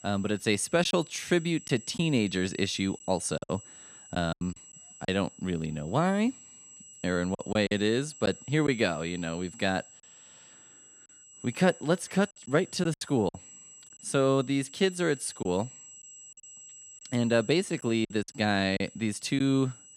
um, but it's a special tribute to Teenagers issue. Also, um, I don't really know why. Or in what way it is, but here we go. You know, we've got. We cut. Let's cut right to the school. So these kids are at school. And uh, basically, this guy, these two